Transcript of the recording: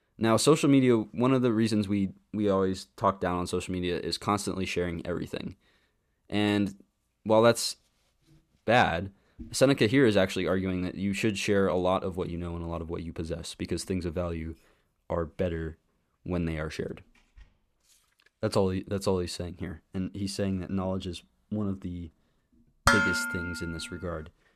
Now, social media, one of the reasons we, we always talk down on social media is constantly sharing everything. And while that's bad, Seneca here is actually arguing that you should share a lot of what you know and a lot of what you possess because things of value are better when they are shared. That's all, he, that's all he's saying here. And he's saying that knowledge is one of the biggest things in this regard.